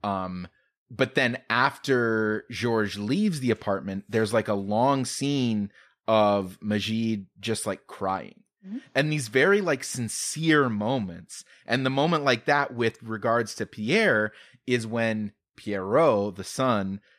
Um, but then after George leaves the apartment, there's like a long scene of Majid just like crying. Mm-hmm. And these very like sincere moments and the moment like that with regards to Pierre is when Pierrot the son